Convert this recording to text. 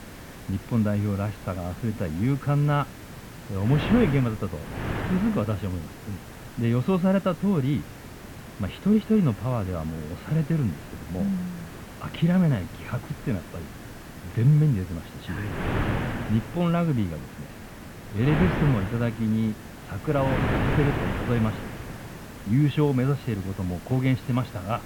日本代表らしさが溢れた勇敢なえ面白い現場だったとつくづく私は思います、うん、で予想された通りまあ、一人一人のパワーではもう押されてるんですけども、うん、諦めない気迫っていうのはやっぱり前面に出てましたし、はい、日本ラグビーがですねエレベストの頂に桜を咲かせると例えましてですね優勝を目指していることも公言してましたが